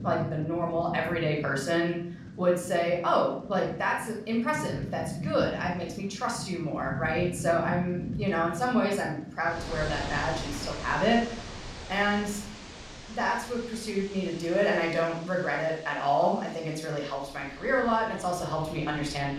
like the normal everyday person would say, Oh, like that's impressive. That's good. It makes me trust you more, right? So I'm, you know, in some ways, I'm proud to wear that badge and still have it. And that's what pursued me to do it, and I don't regret it at all. I think it's really helped my career a lot, and it's also helped me understand